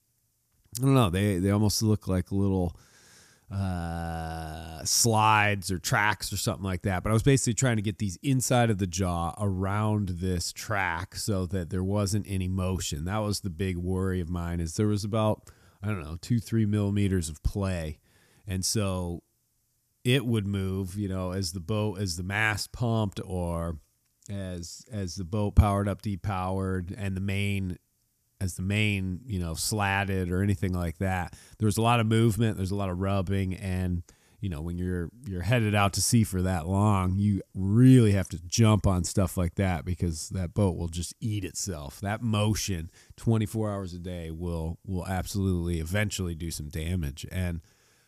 um, I don't know. They, they almost look like little uh, slides or tracks or something like that, but I was basically trying to get these inside of the jaw around this track so that there wasn't any motion. That was the big worry of mine is there was about, I don't know, two, three millimeters of play, and so it would move you know as the boat as the mast pumped or as as the boat powered up depowered and the main as the main you know slatted or anything like that there's a lot of movement there's a lot of rubbing and you know when you're you're headed out to sea for that long you really have to jump on stuff like that because that boat will just eat itself that motion 24 hours a day will will absolutely eventually do some damage and